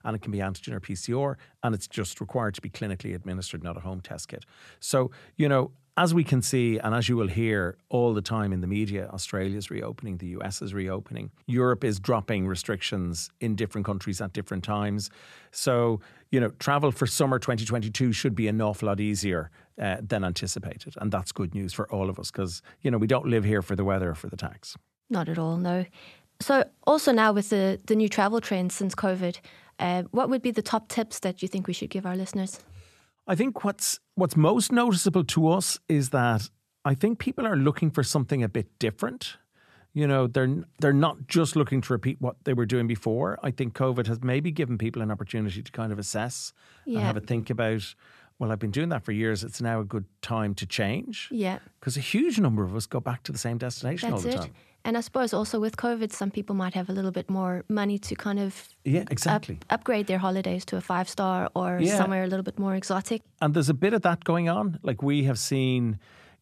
and it can be antigen or PCR, and it's just required to be clinically administered, not a home test kit. So, you know. As we can see, and as you will hear all the time in the media, Australia is reopening, the US is reopening, Europe is dropping restrictions in different countries at different times. So, you know, travel for summer 2022 should be an awful lot easier uh, than anticipated. And that's good news for all of us because, you know, we don't live here for the weather or for the tax. Not at all, no. So, also now with the, the new travel trends since COVID, uh, what would be the top tips that you think we should give our listeners? I think what's what's most noticeable to us is that I think people are looking for something a bit different. You know, they're they're not just looking to repeat what they were doing before. I think COVID has maybe given people an opportunity to kind of assess yeah. and have a think about well, I've been doing that for years. It's now a good time to change. Yeah, because a huge number of us go back to the same destination that's all the it. time. And I suppose also with COVID, some people might have a little bit more money to kind of yeah exactly up, upgrade their holidays to a five star or yeah. somewhere a little bit more exotic. And there's a bit of that going on. Like we have seen,